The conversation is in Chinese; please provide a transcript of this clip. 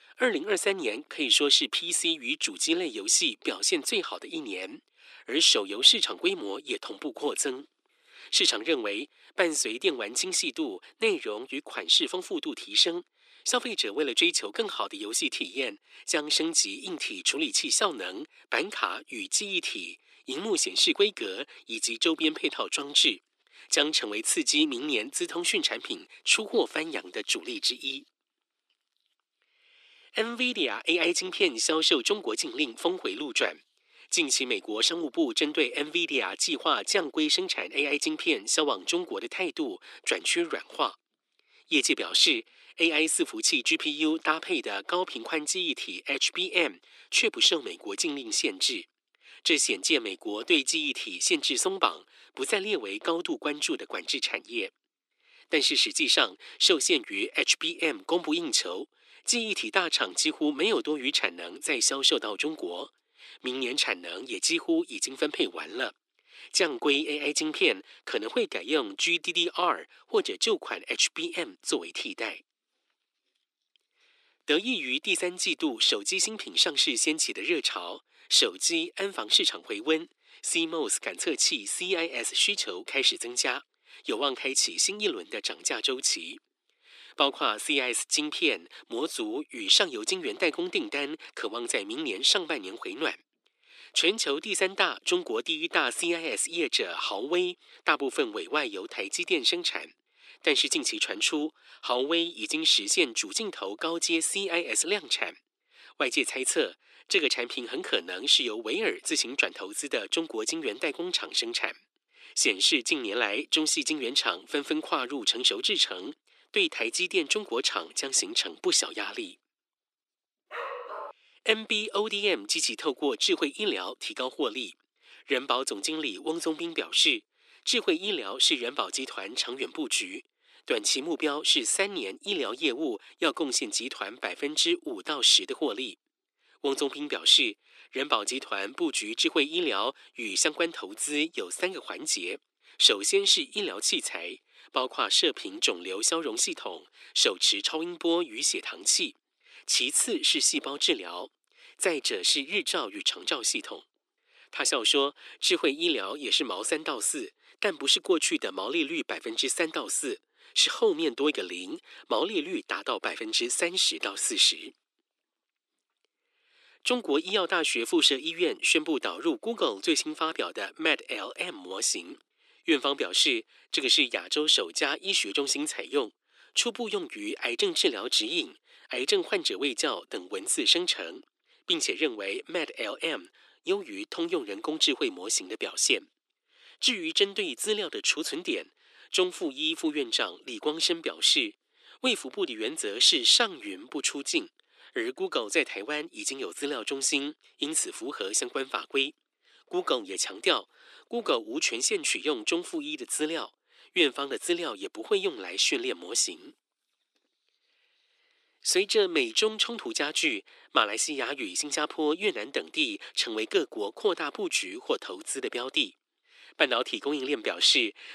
二零二三年可以说是 PC 与主机类游戏表现最好的一年，而手游市场规模也同步扩增。市场认为，伴随电玩精细度、内容与款式丰富度提升，消费者为了追求更好的游戏体验，将升级硬体处理器效能、板卡与记忆体、荧幕显示规格以及周边配套装置。将成为刺激明年资通讯产品出货翻扬的主力之一。NVIDIA AI 晶片销售中国禁令峰回路转，近期美国商务部针对 NVIDIA 计划降规生产 AI 晶片销往中国的态度转趋软化。业界表示，AI 四伏器 GPU 搭配的高频宽记忆体 HBM 却不受美国禁令限制。这显见美国对记忆体限制松绑，不再列为高度关注的管制产业。但是实际上受限于 HBM 供不应求，记忆体大厂几乎没有多余产能再销售到中国，明年产能也几乎已经分配完了。降规 AI 晶片可能会改用 GDDR 或者旧款 HBM 作为替代。得益于第三季度手机新品上市掀起的热潮。手机安防市场回温，CMOS 感测器 CIS 需求开始增加，有望开启新一轮的涨价周期。包括 CIS 晶片模组与上游晶圆代工订单，渴望在明年上半年回暖。全球第三大、中国第一大 CIS 业者豪威，大部分委外由台积电生产，但是近期传出豪威已经实现主镜头高阶 CIS 量产，外界猜测。这个产品很可能是由维尔自行转投资的中国晶圆代工厂生产，显示近年来中系晶圆厂纷纷跨入成熟制程，对台积电中国厂将形成不小压力。MBODM 积极透过智慧医疗提高获利。人保总经理翁宗斌表示，智慧医疗是人保集团长远布局，短期目标是三年医疗业务要贡献集团百分之五到十的获利。汪宗斌表示，人保集团布局智慧医疗与相关投资有三个环节：首先是医疗器材，包括射频肿瘤消融系统、手持超音波与血糖器；其次是细胞治疗；再者是日照与成照系统。他笑说，智慧医疗也是毛三到四，但不是过去的毛利率百分之三到四，是后面多一个零，毛利率达到百分之三十到四十。中国医药大学附设医院宣布导入 Google 最新发表的 MedLM 模型，院方表示，这个是亚洲首家医学中心采用，初步用于癌症治疗指引、癌症患者卫教等文字生成，并且认为 MedLM 优于通用人工智慧模型的表现。至于针对资料的储存点，中复医副院长李光生表示，卫福部的原则是上云不出境。而 Google 在台湾已经有资料中心，因此符合相关法规。Google 也强调，Google 无权限取用中复一的资料，院方的资料也不会用来训练模型。随着美中冲突加剧，马来西亚与新加坡、越南等地成为各国扩大布局或投资的标的。半导体供应链表示